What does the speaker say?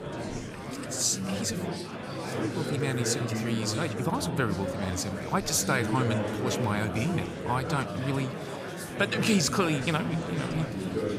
It's... He's a... Very wealthy man. He's seventy three years of age. If I was a very wealthy man at 73, i I'd just stay at home and polish my OBE medal. I don't really. But he's clearly, you know, he, you know, he,